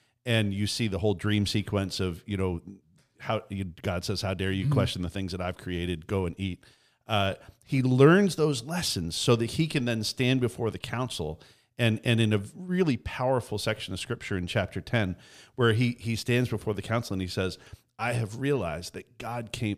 and you see the whole dream sequence of you know how God says, "How dare you mm-hmm. question the things that I've created?" Go and eat. Uh, he learns those lessons so that he can then stand before the council. And and in a really powerful section of scripture in chapter ten, where he he stands before the council and he says, "I have realized that God